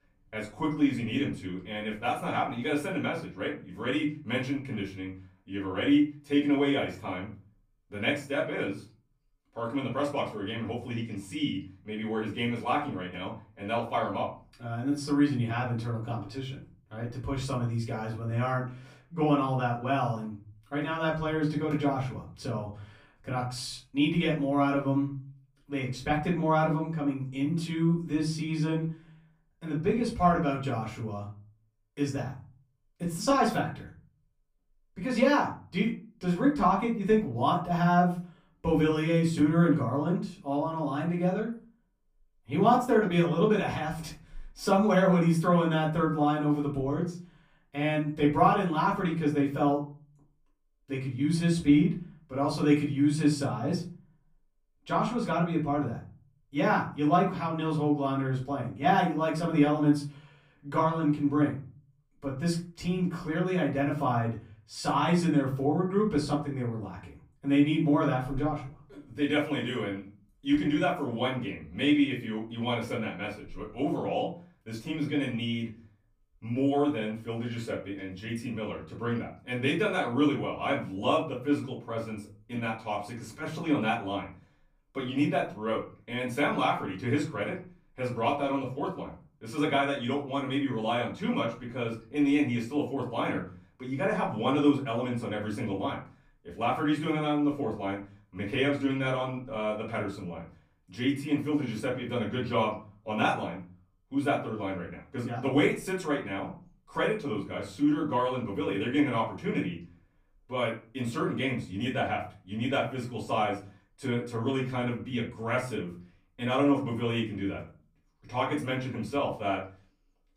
as quickly as you need him to, and if that's not happening, you got to send a message, right? You've already mentioned conditioning. You've already taken away ice time. The next step is Mark him in the press box for a game, and hopefully he can see maybe where his game is lacking right now, and they'll fire him up. Uh, and that's the reason you have internal competition, right? To push some of these guys when they aren't going all that well. And right now, that player is Dakota Joshua. So Canucks need to get more out of him. They expected more out of him coming into this season. And the biggest part about Joshua is that it's the size factor. Because, yeah, do, does Rick Tockett, you think, want to have. Bovillier, Suter, and Garland all on a line together. He wants there to be a little bit of heft somewhere when he's throwing that third line over the boards. And they brought in Lafferty because they felt they could use his speed, but also they could use his size. Joshua's got to be a part of that. Yeah, you like how Nils Hoglander is playing. Yeah, you like some of the elements Garland can bring. But this team clearly identified size in their forward group as something they were lacking. And they need more of that from Joshua. They definitely do. And you can do that for one game, maybe if you, you want to send that message. But overall, this team is going to need more than Phil DiGiuseppe and JT Miller to bring that. And they've done that really well. I've loved the physical presence in that top six, especially on that line. But you need that throughout. And Sam Lafferty, to his credit, has brought that on the fourth line. This is a guy that you don't want to maybe rely on too much because in the end, he is still a fourth liner. But you got to have one of those elements on every single line. If Lafferty's doing that on the fourth line, Mikheyev's doing that on uh, the Pedersen line. JT and Phil Giuseppe have done a good job on that line. Who's that third line right now? Because yeah. the way it sits right now, credit to those guys Suter, Garland, Bavilli, they're getting an opportunity. But in certain games, you need that heft, you need that physical size to, to really kind of be aggressive. And I don't know if Bavilli can do that. Talkets mentioned himself that